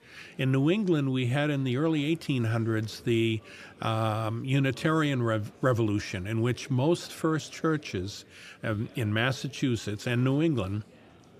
in New England. We had in the early 1800s the um, Unitarian Rev- Revolution, in which most First Churches um, in Massachusetts and New England